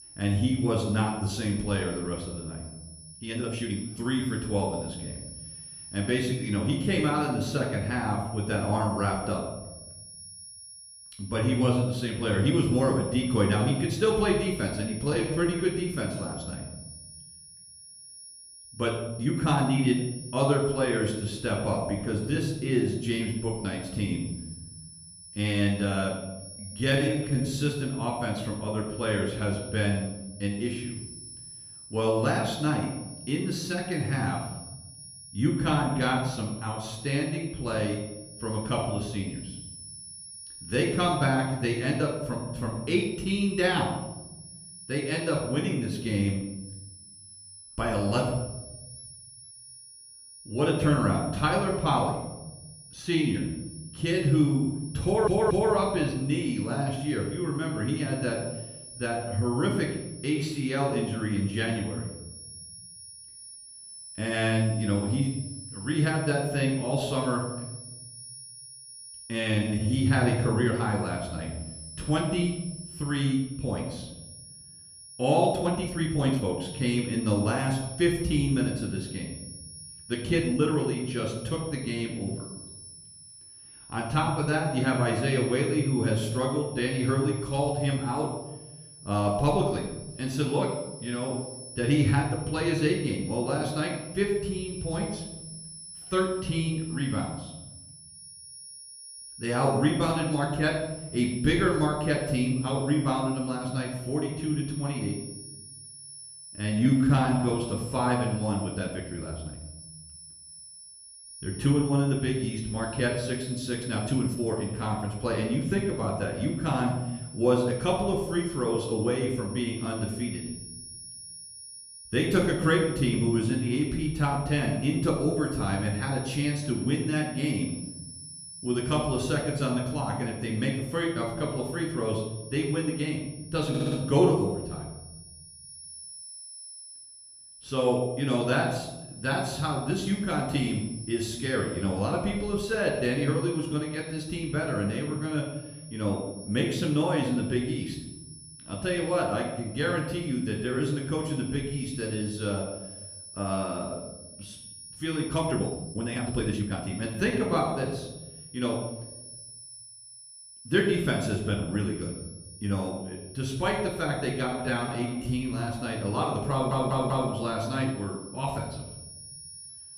and he was not the same player the rest of the night he ended up shooting three for twelve in this game and basically, you know, he came out in the second half with that arm wrapped up. But he wasn't the same player. He was more of a decoy. Now, he could still play defense, and he played pretty good defense last night. But UConn needed other players to step up because this is James Booknight's team. And uh, getting consistent offense from other players has been an issue. Well, last night in the second half, UConn got some outstanding play from a couple of seniors. They come back, they end up from, from 18 down, they end up winning this game by 11. What a turnaround. Tyler Polly, senior, kid who tore up his knee last year. If you remember, he had that, that horrific ACL injury in January. And, you know, he. Rehabbed that thing all summer, and he had a career high last night 23 points. All 23 points, folks, came in the last 15 minutes of this game. The kid literally just took the game over. On top of that, you have Isaiah Whaley, who has struggled. Danny Hurley called him out uh, publicly and said, Look, you know that he had to play his A game. Well, last night 15 points, 13 rebounds. They out-rebounded Marquette, a bigger Marquette team out-rebounded them last night 42 to 28. And UConn goes to 5 and 1 with that victory last night. They're 2 and 1 in the Big East, Marquette 6 and 6, now 2 and 4 in conference play. And you think about that, Yukon was a couple of free throws away from being undefeated. They took a Creighton team who was in the AP top ten into overtime and had a chance to win that game with a couple of seconds on the clock. And if they make a, free, a couple of free throws, they win the game. It doesn't go to overtime. So you know that's that's how this UConn team is scary. You know, a lot of people have said Danny Hurley was going to get this team better and they were going to, you know, make some noise in the Big East i'll tell you what i can guarantee you that there isn't a coach in the big east that is uh, uh, feeling comfortable when they have to play this yukon team and think about this you know their defense has been really good you know despite the fact they got down 18 last night a lot of the problems last night were offensive